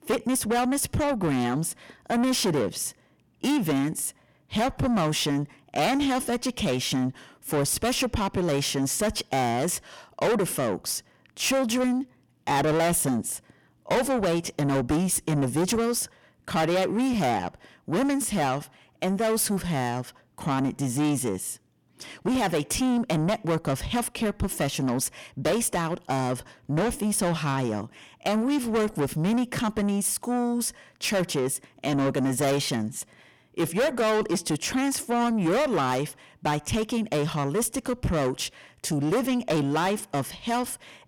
fitness wellness programs, initiatives, events, health promotion, and health education for special populations such as older folks, children, adolescents, overweight and obese individuals, cardiac rehab, women's health, and those who have chronic diseases we have a team and network of healthcare professionals based out of northeast ohio and we've worked with many companies schools churches and organizations if your goal is to transform your life by taking a holistic approach to living a life of health